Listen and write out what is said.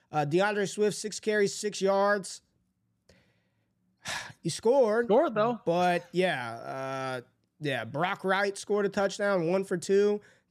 Uh, DeAndre Swift, six carries, six yards. he scored. Scored, though. But, yeah, yeah. Uh, yeah, Brock Wright scored a touchdown, one for two.